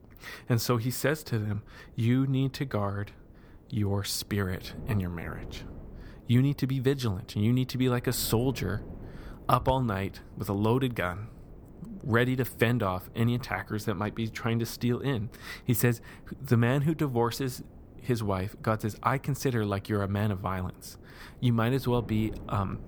And so he says to them, You need to guard your spirit in your marriage. You need to be vigilant, and you need to be like a soldier up all night with a loaded gun. Ready to fend off any attackers that might be trying to steal in. He says, The man who divorces his wife, God says, I consider like you're a man of violence. You might as well be um,